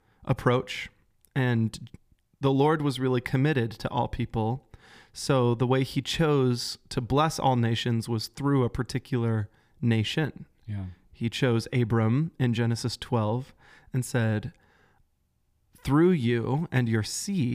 approach and the Lord was really committed to all people so the way he chose to bless all nations was through a particular nation. Yeah. He chose Abram in Genesis 12 and said through you and your